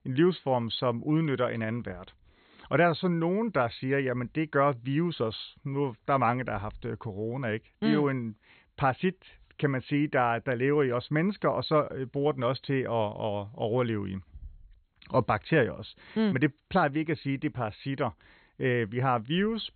en livsform, som udnytter en anden vært. Og der er så nogen, der siger, jamen det gør virus også. Nu der er der mange, der har haft corona, ikke? Mm. Det er jo en parasit, kan man sige, der, der lever i os mennesker, og så bruger den også til at, at overleve i og bakterier også. Mm. Men det plejer vi ikke at sige, at det er parasitter. Øh, vi har virus,